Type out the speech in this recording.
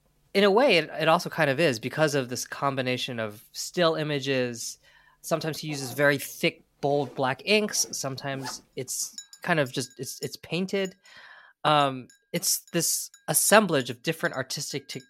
in a way, it, it also kind of is because of this combination of still images. Sometimes he uses very thick, bold black inks. Sometimes it's kind of just it's it's painted. Um, it's this. Assemblage of different artistic t-